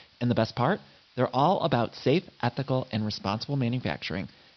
And the best part? They're all about safe, ethical, and responsible manufacturing.